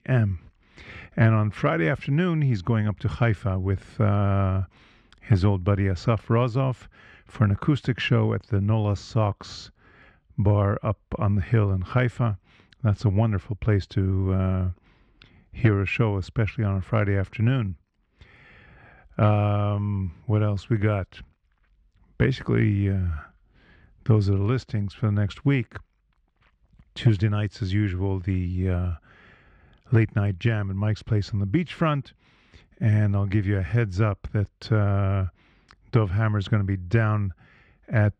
And on Friday afternoon, he's going up to Haifa with. Uh, his old buddy Asaf Rozov for an acoustic show at the Nola Sox bar up on the hill in Haifa. That's a wonderful place to uh, hear a show, especially on a Friday afternoon. Um, what else we got? Basically, uh, those are the listings for the next week. Tuesday nights, as usual, the uh, late night jam at Mike's place on the beachfront. And I'll give you a heads up that uh, Dove Hammer is going to be down at